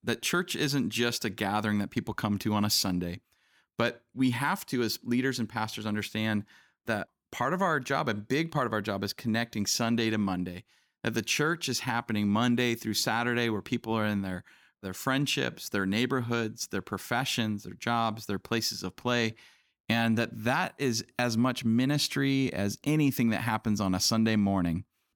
That church isn't just a gathering that people come to on a Sunday, but we have to, as leaders and pastors, understand that. Part of our job, a big part of our job is connecting Sunday to Monday. That the church is happening Monday through Saturday where people are in their, their friendships, their neighborhoods, their professions, their jobs, their places of play. And that that is as much ministry as anything that happens on a Sunday morning.